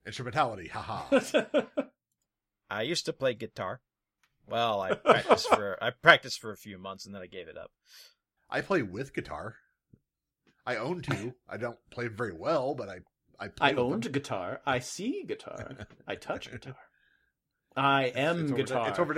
Instrumentality, haha. I used to play guitar. Well, I practiced for I practiced for a few months and then I gave it up. I play with guitar. I own two. I don't play very well, but I, I play I with owned them. a guitar. I see guitar. I touch guitar. I am it's, it's guitar. Over, it's over